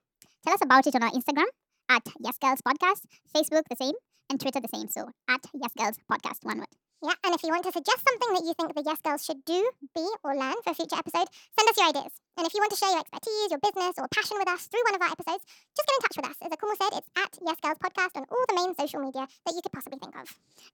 Tell us about it on our Instagram at Yes Girls Podcast, Facebook the same, and Twitter the same. So at Yes Girls Podcast, one word. Yeah. And if you want to suggest something that you think the Yes Girls should do, be, or learn for a future episode, send us your ideas. And if you want to share your expertise, your business, or passion with us through one of our episodes, just get in touch with us. As Akumo said, it's at Yes Girls Podcast on all the main social media that you could possibly think of.